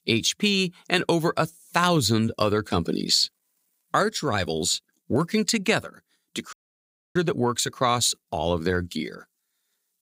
HP, and over a thousand other companies. Arch rivals working together to create standard that works across all of their gear.